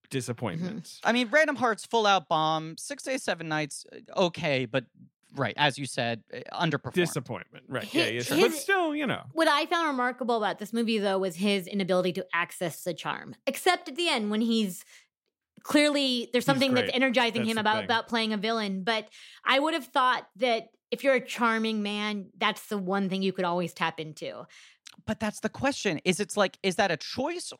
disappointments. Mm-hmm. I mean, Random Hearts full out bomb. Six Days Seven Nights, okay, but right as you said, underperformed. Disappointment, right? His, yeah, yeah sure. his, but still, you know. What I found remarkable about this movie, though, was his inability to access the charm. Except at the end, when he's clearly there's something that's energizing that's him about, about playing a villain. But I would have thought that. If you're a charming man, that's the one thing you could always tap into. But that's the question: Is it's like is that a choice